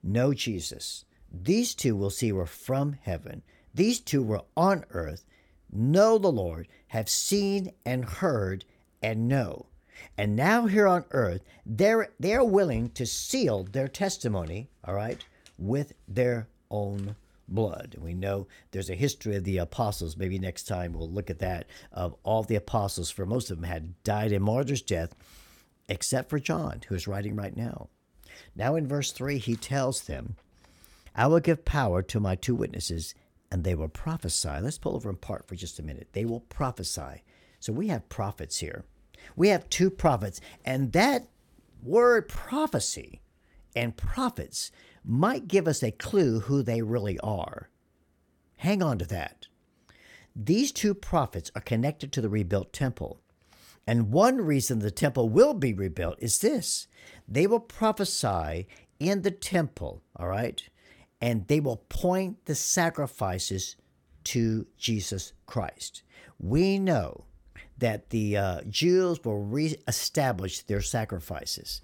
know Jesus. These two will see were from heaven. These two were on earth know the Lord, have seen and heard and know. And now here on earth, they're, they're willing to seal their testimony, all right, with their own blood. We know there's a history of the apostles. Maybe next time we'll look at that, of all the apostles, for most of them had died a martyr's death, except for John, who is writing right now. Now in verse 3, he tells them, I will give power to my two witnesses, and they will prophesy. Let's pull over in part for just a minute. They will prophesy. So we have prophets here. We have two prophets. And that word prophecy and prophets might give us a clue who they really are. Hang on to that. These two prophets are connected to the rebuilt temple. And one reason the temple will be rebuilt is this they will prophesy in the temple, all right? And they will point the sacrifices to Jesus Christ. We know that the uh, Jews will reestablish their sacrifices